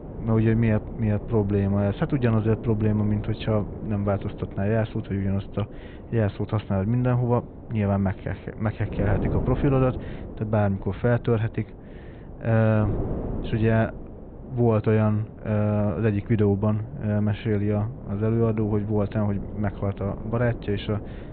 mert ugye miért probléma ez? Hát ugyanazért probléma, mint hogyha nem változtatná jelszót, vagy ugyanazt a jelszót használod mindenhova, nyilván meghekkelhetik a profilodat, tehát bármikor feltörhetik. E, és ugye volt olyan, az egyik videóban mesélja az előadó, hogy volt olyan, hogy meghalt a barátja, és a,